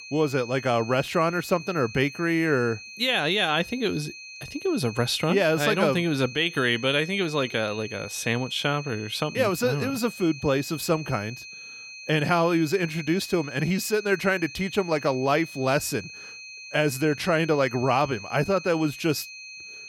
what was it, like a restaurant or something or a bakery or? Yeah, yeah, I think it was. I think it was a restaurant. Yeah, it was like I don't a, think it was a bakery, but I think it was like a like a sandwich shop or something. Yeah, it was. A, it was know. a food place of some kind. And how he was introduced to him, and he's sitting there trying to teach him like a life lesson as they're trying to like rob him. I thought that was just